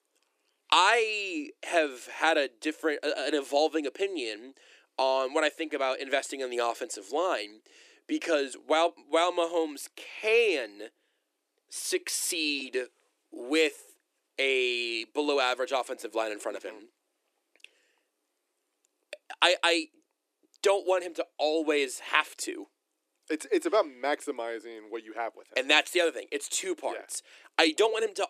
I have had a different an evolving opinion on what I think about investing in the offensive line because while while Mahomes can succeed with a below average offensive line in front mm-hmm. of him I, I don't want him to always have to. It's it's about maximizing what you have with him. And that's the other thing. It's two parts. Yeah. I don't want him to